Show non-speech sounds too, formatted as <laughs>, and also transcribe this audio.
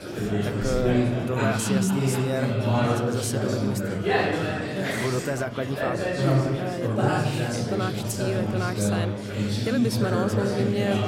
Tak tohle je asi jasný směr. Chceme zase do ligy mistrně. <laughs> Nebo do té základní fáze. <laughs> jo, je to, náš, je to náš cíl, je to náš sen. Chtěli bychom, no, samozřejmě,